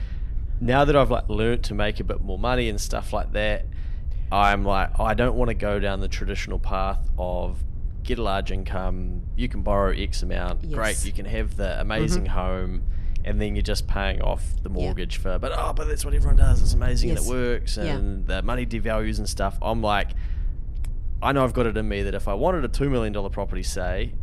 now that i've like learned to make a bit more money and stuff like that i'm like oh, i don't want to go down the traditional path of get a large income you can borrow x amount yes. great you can have the amazing mm-hmm. home and then you're just paying off the mortgage yeah. for but oh but that's what everyone does it's amazing yes. and it works and yeah. the money devalues and stuff i'm like I know I've got it in me that if I wanted a two million dollar property, say,